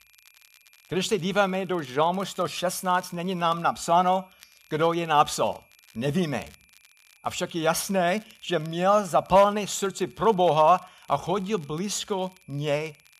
Když se díváme do žalmu 16, není nám napsáno, kdo je napsal. Nevíme. Avšak je jasné, že měl zapálné srdce pro Boha a chodil blízko něj